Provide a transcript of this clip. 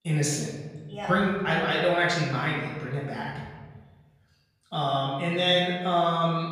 innocent. Yeah, bring. I, I don't actually mind it. Bring it back. Um, and then um.